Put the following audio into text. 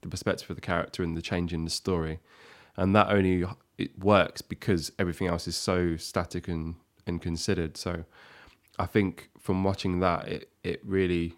the perspective of the character and the change in the story, and that only it works because everything else is so static and, and considered so I think from watching that it it really